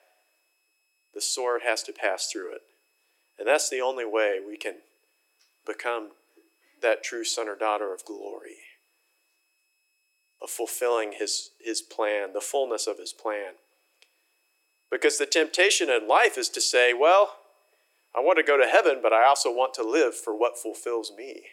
The sword has to pass through it. And that's the only way we can become that true son or daughter of glory. Of fulfilling his his plan, the fullness of his plan. Because the temptation in life is to say, "Well, I want to go to heaven, but I also want to live for what fulfills me,"